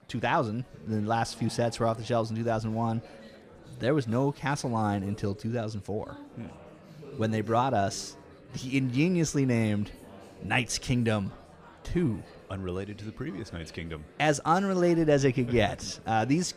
2000, the last few sets were off the shelves in 2001. There was no castle line until 2004 hmm. when they brought us the ingeniously named Knight's Kingdom. Two unrelated to the previous Knights Kingdom, as unrelated as it could get. Uh, these